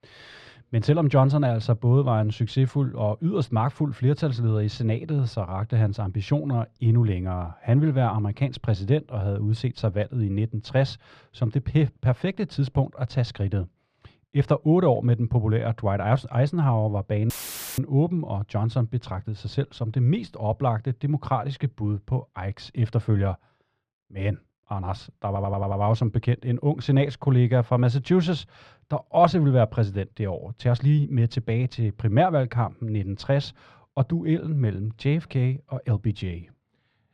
Men selvom Johnson altså både var en succesfuld og yderst magtfuld flertalsleder i senatet, så rakte hans ambitioner endnu længere. Han ville være amerikansk præsident og havde udset sig valget i 1960 som det perfekte tidspunkt at tage skridtet. Efter otte år med den populære Dwight Eisenhower var banen åben, og Johnson betragtede sig selv som det mest oplagte demokratiske bud på Ikes efterfølger. Men, Anders, der var jo som bekendt en ung senatskollega fra Massachusetts, der også ville være præsident det år. Tag os lige med tilbage til primærvalgkampen 1960 og duellen mellem JFK og LBJ.